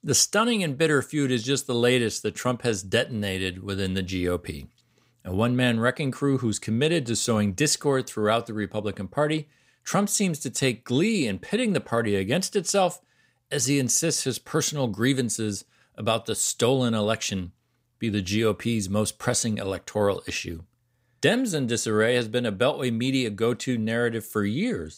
The stunning and bitter feud is just the latest that Trump has detonated within the GOP. A one man wrecking crew who's committed to sowing discord throughout the Republican Party, Trump seems to take glee in pitting the party against itself as he insists his personal grievances about the stolen election be the GOP's most pressing electoral issue. Dems in Disarray has been a Beltway media go to narrative for years.